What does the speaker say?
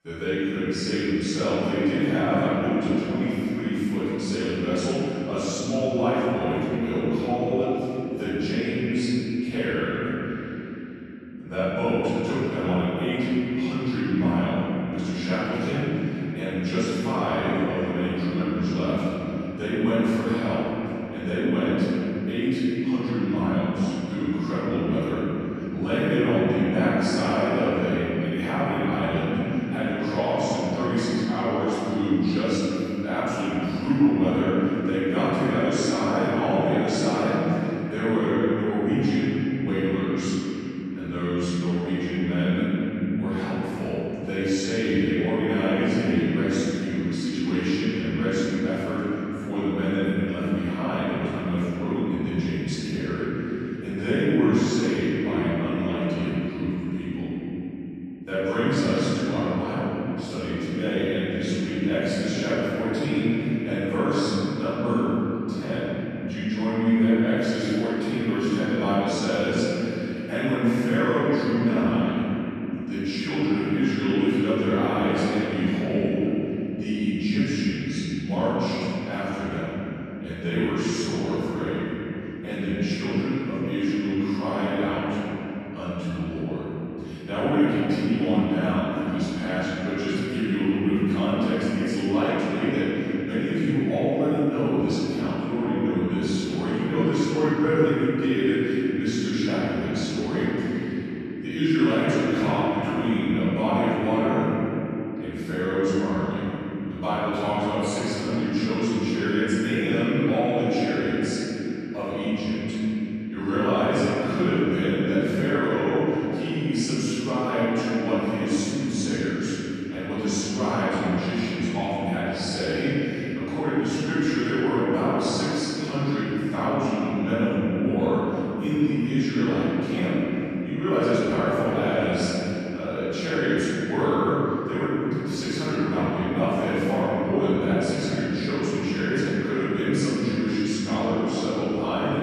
that they could save themselves they did have i believe it was a 23 foot sailing vessel a small lifeboat if you will called the james caird that boat took them on an 800 mile. Mr. Shackleton and just five of the many crew members left, they went for help. And they went 800 miles through incredible weather, landed on the backside of an inhabited island, had to cross in 36 hours through just absolutely brutal weather. They got to the other side, and on the other side, there were Norwegian whalers. And those Norwegian men were helpful. They saved. They organized a rescue situation and a rescue effort for the men that had been left behind. There was not enough room in the James Caird. And they were saved by an unlikely group of people. That brings us to our Bible study today and this week. Exodus chapter 14 and verse number 10. Would you join me there? Exodus 14, verse 10. The Bible says. And when Pharaoh drew nigh, the children of Israel lifted up their eyes, and behold, the Egyptians marched after them, and they were sore afraid. And the children of Israel cried out unto the Lord. Now, we're going to continue on down through this passage, but just to give you a little bit of context, it's likely that many of you already know this account. You already know this story. You know this story better than you did Mr. Shackleton's story. The Israelites are caught between a body of water and Pharaoh's army. The Bible talks about 600 chosen chariots and all the chariots of Egypt you realize it could have been that pharaoh he subscribed to what his soothsayers and what the scribes and magicians often had to say according to scripture there were about 600,000 men of war in the israelite camp you realize as powerful as uh, chariots were—they were, were six hundred would not be enough. They had far more than that. Six hundred chosen chariots, and it could have been some Jewish scholars uh, opine that